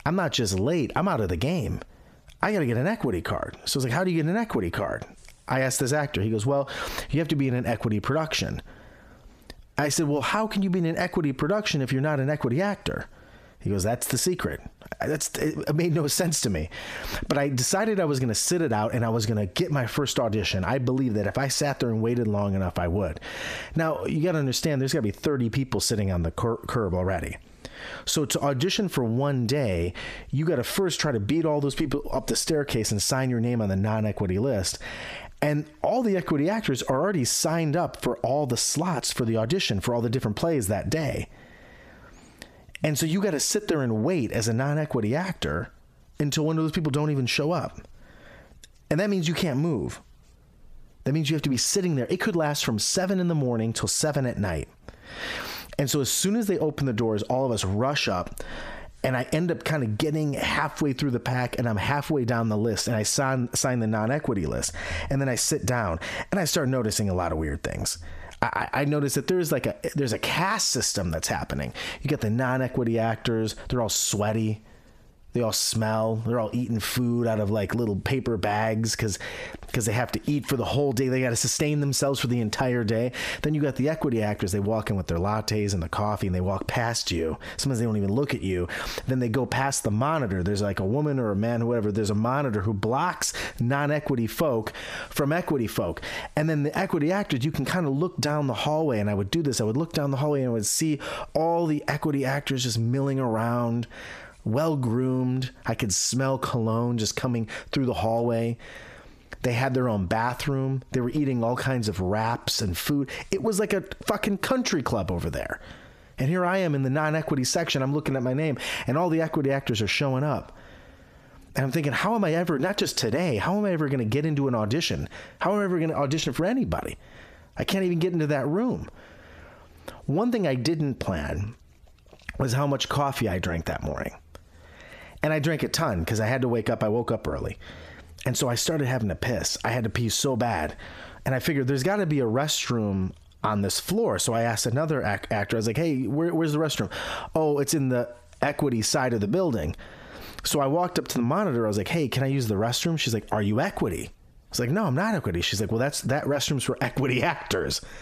I'm not just late, I'm out of the game. I gotta get an equity card. So I was like, "How do you get an equity card?" I asked this actor. He goes, "Well, you have to be in an equity production." I said, "Well, how can you be in an equity production if you're not an equity actor?" He goes, "That's the secret." That's it. Made no sense to me. But I decided I was gonna sit it out and I was gonna get my first audition. I believe that if I sat there and waited long enough, I would. Now you gotta understand, there's gotta be thirty people sitting on the cur- curb already. So to audition for one day. You got to first try to beat all those people up the staircase and sign your name on the non equity list. And all the equity actors are already signed up for all the slots for the audition for all the different plays that day. And so you got to sit there and wait as a non equity actor until one of those people don't even show up. And that means you can't move. That means you have to be sitting there. It could last from seven in the morning till seven at night. And so as soon as they open the doors, all of us rush up. And I end up kind of getting halfway through the pack, and I'm halfway down the list, and I sign sign the non-equity list, and then I sit down and I start noticing a lot of weird things. I I, I notice that there's like a there's a cast system that's happening. You get the non-equity actors. They're all sweaty, they all smell. They're all eating food out of like little paper bags because. Because they have to eat for the whole day. They got to sustain themselves for the entire day. Then you got the equity actors. They walk in with their lattes and the coffee and they walk past you. Sometimes they don't even look at you. Then they go past the monitor. There's like a woman or a man, whatever. There's a monitor who blocks non equity folk from equity folk. And then the equity actors, you can kind of look down the hallway. And I would do this. I would look down the hallway and I would see all the equity actors just milling around, well groomed. I could smell cologne just coming through the hallway. They had their own bathroom. They were eating all kinds of wraps and food. It was like a fucking country club over there. And here I am in the non equity section. I'm looking at my name and all the equity actors are showing up. And I'm thinking, how am I ever, not just today, how am I ever going to get into an audition? How am I ever going to audition for anybody? I can't even get into that room. One thing I didn't plan was how much coffee I drank that morning. And I drank a ton because I had to wake up. I woke up early. And so I started having to piss. I had to pee so bad, and I figured there's got to be a restroom on this floor. So I asked another act- actor. I was like, "Hey, where, where's the restroom?" "Oh, it's in the equity side of the building." So I walked up to the monitor. I was like, "Hey, can I use the restroom?" She's like, "Are you equity?" I was like, "No, I'm not equity." She's like, "Well, that's that restroom's for equity actors."